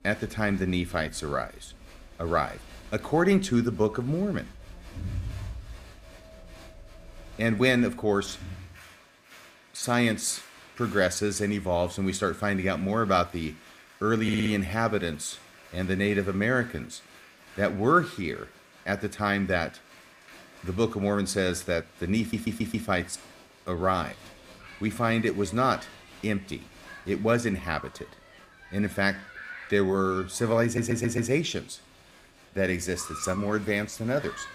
at the time the Nephites arise arrive, according to the Book of Mormon. And when, of course, science progresses and evolves, and we start finding out more about the early inhabitants and the Native Americans that were here at the time that the Book of Mormon says that the Nephites arrived. We find it was not empty. It was inhabited. And in fact, there were civilizations that existed, some more advanced than others.